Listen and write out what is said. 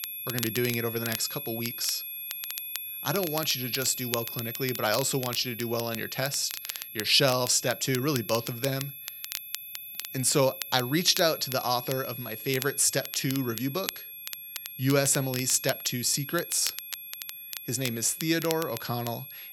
We're going to be doing it over the next couple weeks. I don't want you to just do well clinically, but I also want you to do well on your test, your shelf, step two, really both of them. And so I reached out to the author of my favorite step two review book, US Emily's Step Two Secrets. His name is Theodore O'Connell,